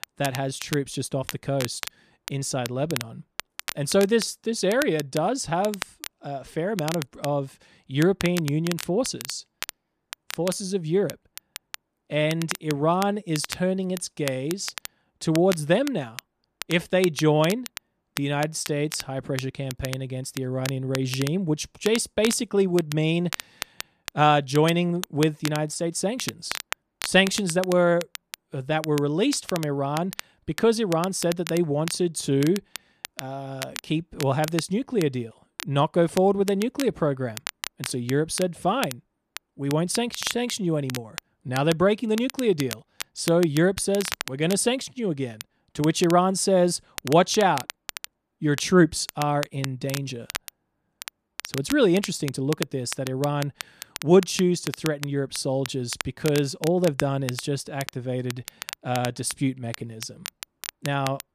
that has troops just off the coast inside lebanon. And so this this area does have a fair amount of of European Union forces, forces of Europe, and Iran is turning its gaze towards them now. If they join the United States high pressure campaign against the Iranian regime, which just basically would mean uh, joining with the United States sanctions, sanctions that were that were released from Iran because Iran said that they wanted to. Uh, keep, we'll have this nuclear deal, not go forward with their nuclear program. And so Europe said, fine, we won't san- sanction you anymore. Now they're breaking the nuclear deal. So Europe says, we're going to sanction you again. To which Iran says, watch out, your troops are in danger. So it's really interesting to look at this that Iran would choose to threaten Europe's soldiers because all they've done is just activated a uh, dispute mechanism. Now,